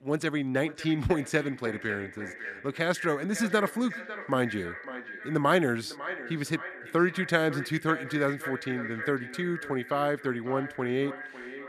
once every 19.7 plate appearances. Locastro, and this is not a fluke, mind you, in the minors, he was hit. 32 times in 2014, then 32, 25, 31,